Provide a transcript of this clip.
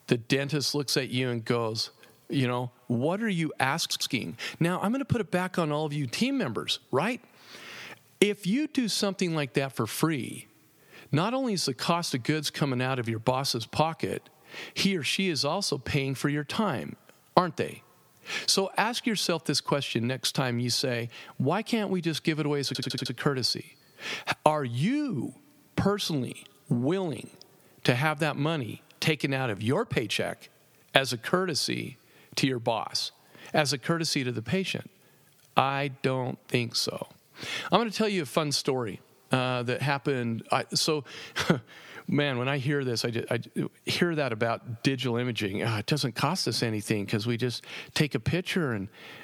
The dentist looks at you and goes, you know, what are you asking? Now I'm going to put it back on all of you team members, right? If you do something like that for free, not only is the cost of goods coming out of your boss's pocket, he or she is also paying for your time, aren't they? So ask yourself this question next time you say, why can't we just give it away as a courtesy? Are you personally willing to have that money taken out of your paycheck as a courtesy to your boss, as a courtesy to the patient? I don't think so. I'm going to tell you a fun story uh, that happened. I, so, man, when I hear this, I, just, I hear that about digital imaging. Uh, it doesn't cost us anything because we just take a picture and,